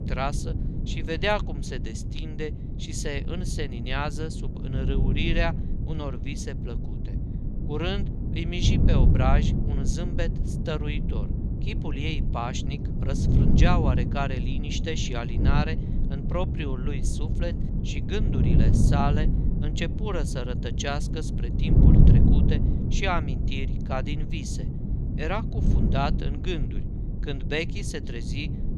trasă și vedea cum se destinde și se înseninează sub înrăurirea unor vise plăcute. Curând îi miji pe obraji un zâmbet stăruitor. Chipul ei pașnic răsfrângea oarecare liniște și alinare în propriul lui suflet și gândurile sale începură să rătăcească spre timpuri trecute și amintiri ca din vise. Era cufundat în gânduri, când Becky se trezi